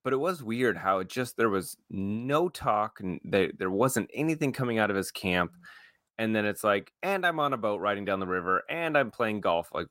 but it was weird how it just there was no talk and they, there wasn't anything coming out of his camp. And then it's like, and I'm on a boat riding down the river, and I'm playing golf.